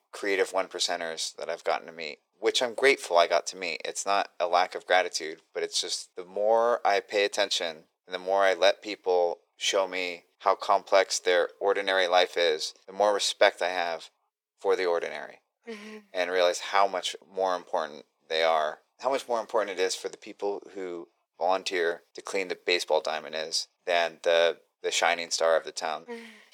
Creative one percenters that I've gotten to meet, which I'm grateful I got to meet. It's not a lack of gratitude, but it's just the more I pay attention and the more I let people show me how complex their ordinary life is, the more respect I have for the ordinary mm-hmm. and realize how much more important they are. How much more important it is for the people who volunteer to clean the baseball diamond is than the the shining star of the town